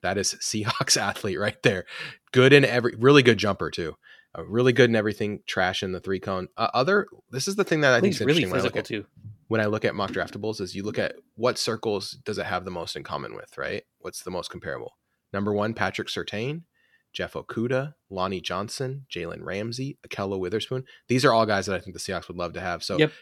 That is Seahawks athlete right there. Good in every, really good jumper, too. Uh, really good in everything, trash in the three cone. Uh, other, this is the thing that I well, think is really physical when at, too. when I look at mock draftables is you look at what circles does it have the most in common with, right? What's the most comparable? Number one, Patrick Sertain. Jeff Okuda, Lonnie Johnson, Jalen Ramsey, Akella Witherspoon—these are all guys that I think the Seahawks would love to have. So,